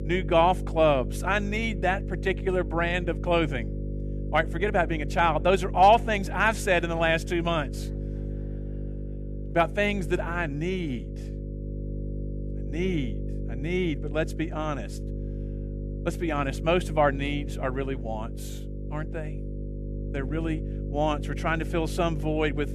new golf clubs. I need that particular brand of clothing. All right, forget about being a child. Those are all things I've said in the last two months about things that I need. I need, I need, but let's be honest. Let's be honest. Most of our needs are really wants, aren't they? There really wants, we're trying to fill some void with